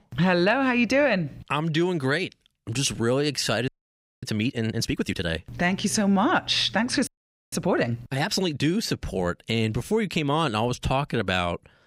hello how you doing i'm doing great i'm just really excited to meet and, and speak with you today thank you so much thanks for supporting i absolutely do support and before you came on i was talking about